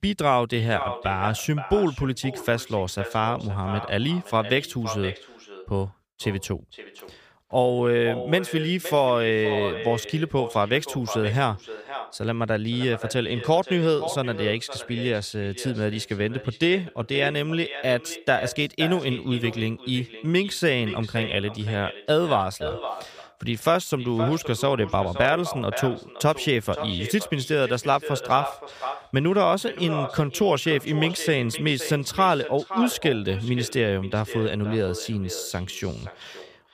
bidrage, det her er bare symbolpolitik fastslår Far Muhammad Ali fra væksthuset på TV2. Og øh, mens vi lige får øh, vores kilde på fra væksthuset her så lad mig da lige fortælle en kort nyhed, så at jeg ikke skal spille jeres tid med, at I skal vente på det. Og det er nemlig, at der er sket endnu en udvikling i Mink-sagen omkring alle de her advarsler. Fordi først, som du husker, så var det Barbara Bertelsen og to topchefer i Justitsministeriet, der slap for straf. Men nu er der også en kontorchef i Minks-sagens mest centrale og udskældte ministerium, der har fået annulleret sin sanktion.